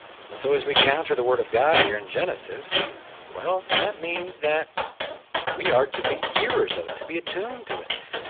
and so as we counter the Word of God here in Genesis, well, that means that we are to be hearers of it, to be attuned to it,